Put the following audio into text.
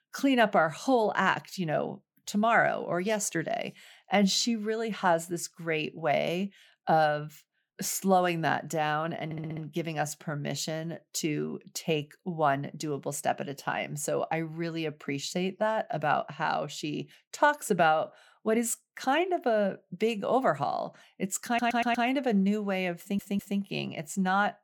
clean up our whole act, you know, tomorrow or yesterday. And she really has this great way of. Slowing that down and giving us permission to take one doable step at a time. So, I really appreciate that about how she talks about what is kind of a big overhaul. It's kind of a new way of thinking. It's not